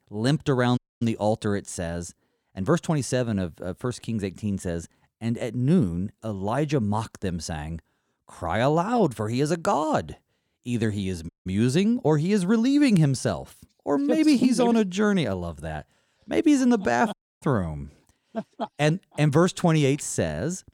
limped around the altar it says and verse 27 of uh, first kings 18 says and at noon, Elijah mocked them, saying, "Cry aloud, for he is a God. Either he is musing or he is relieving himself. Or maybe he's on a journey, I love that. Maybe he's in the bathroom. And, and verse 28 says,